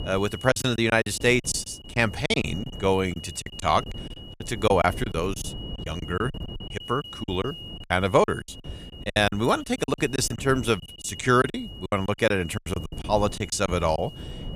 uh, with the president of the United States' campaign going to TikTok uh, to go after those younger, hipper, cooler kind of voters. And we want to take a look at this in terms of security. We want to look at it in terms of the politics of it all.